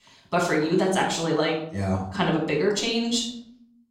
but for you that's actually like yeah kind of a bigger change